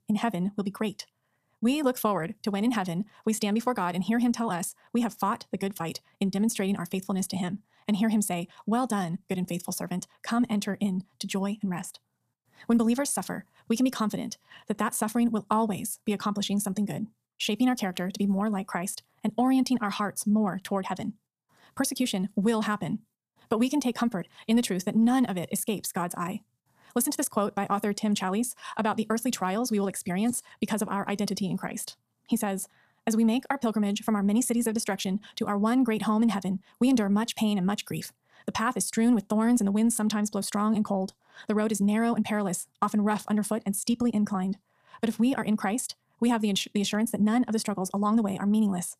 in heaven will be great. We look forward to when in heaven we stand before God and hear him tell us we have fought the good fight in demonstrating our faithfulness to him and hear him say, "Well done, good and faithful servant, come enter in to joy and rest." When believers suffer, we can be confident that that suffering will always be accomplishing something good, shaping our character to be more like Christ and orienting our hearts more toward heaven. Persecution will happen, but we can take comfort in the truth that none of it escapes God's eye. Listen to this quote by author Tim Chalice about the earthly trials we will experience because of our identity in Christ. He says, As we make our pilgrimage from our many cities of destruction to our one great home in heaven, we endure much pain and much grief. The path is strewn with thorns, and the winds sometimes blow strong and cold. The road is narrow and perilous, often rough underfoot and steeply inclined. But if we are in Christ, we have the, ins- the assurance that none of the struggles along the way are meaningless,